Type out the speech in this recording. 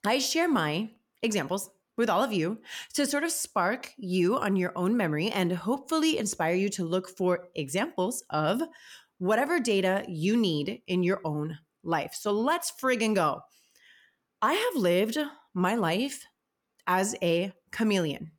I share my. Examples with all of you to sort of spark you on your own memory and hopefully inspire you to look for examples of whatever data you need in your own life. So let's friggin' go. I have lived my life as a chameleon.